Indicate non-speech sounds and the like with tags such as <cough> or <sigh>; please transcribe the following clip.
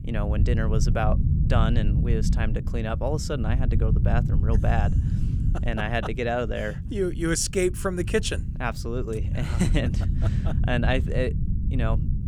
you know, when dinner was about done and we was time to clean up, all of a sudden I had to go to the bathroom real bad. <laughs> And I had to get out of there. You you escaped from the kitchen, absolutely. And <laughs> and I, it, you know,